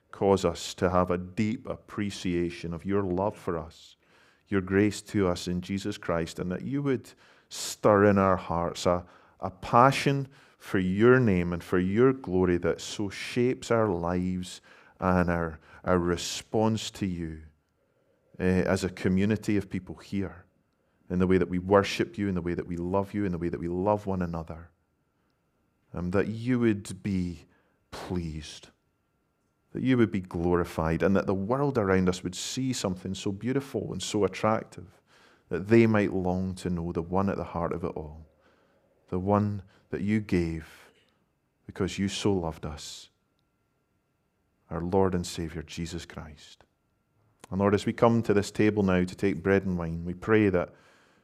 cause us to have a deep appreciation of your love for us, your grace to us in Jesus Christ, and that you would stir in our hearts a, a passion for your name and for your glory that so shapes our lives and our, our response to you uh, as a community of people here in the way that we worship you in the way that we love you in the way that we love one another and um, that you would be pleased that you would be glorified and that the world around us would see something so beautiful and so attractive that they might long to know the one at the heart of it all the one that you gave because you so loved us, our Lord and Savior, Jesus Christ. And Lord, as we come to this table now to take bread and wine, we pray that